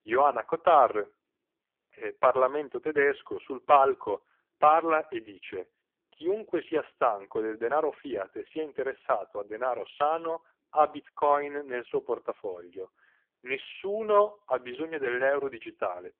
Johanna Kotar. Eh, parlamento tedesco, sul palco, parla e dice. Chiunque sia stanco del denaro fiat e sia interessato a denaro sano ha bitcoin nel suo portafoglio. Nessuno ha bisogno dell'euro digitale,